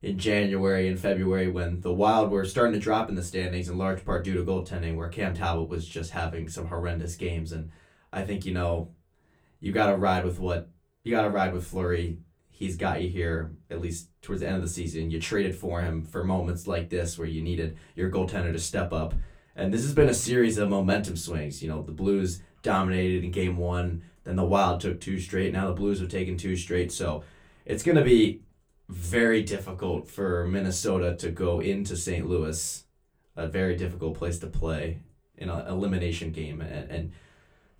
in January and February when the Wild were starting to drop in the standings in large part due to goaltending, where Cam Talbot was just having some horrendous games. And I think, you know, you got to ride with what you got to ride with Flurry. He's got you here, at least towards the end of the season. You traded for him for moments like this where you needed your goaltender to step up. And this has been a series of momentum swings. You know, the Blues dominated in game one. And the Wild took two straight. Now the Blues have taken two straight. So it's going to be very difficult for Minnesota to go into St. Louis, a very difficult place to play in an elimination game and, and